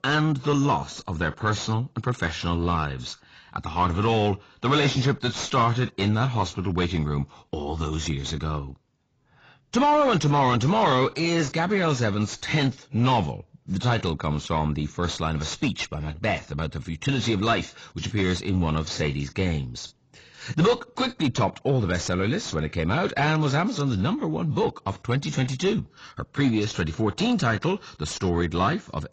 and the loss of their personal and professional lives. At the heart of it all, the relationship that started in that hospital waiting room all those years ago. Tomorrow and Tomorrow and Tomorrow is Gabrielle Zevins' tenth novel. The title comes from the first line of a speech by Macbeth about the futility of life, which appears in one of Sadie's games. The book quickly topped all the bestseller lists when it came out and was Amazon's number one book of 2022. Her previous 2014 title, The Storied Life of